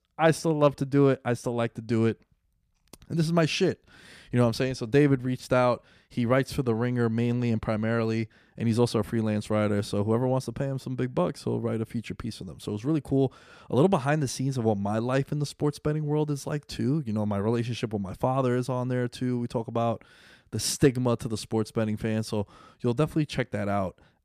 I still love to do it, I still like to do it. And this is my shit. You know what I'm saying? So, David reached out. He writes for The Ringer mainly and primarily. And he's also a freelance writer. So, whoever wants to pay him some big bucks, he'll write a feature piece for them. So, it was really cool. A little behind the scenes of what my life in the sports betting world is like, too. You know, my relationship with my father is on there, too. We talk about the stigma to the sports betting fan. So, you'll definitely check that out